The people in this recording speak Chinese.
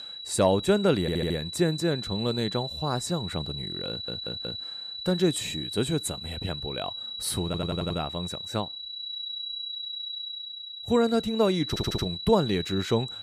，小娟的脸渐渐成了那张画像上的女人，但这曲子却怎么也变不了。苏大方想笑，忽然他听到一种断裂之声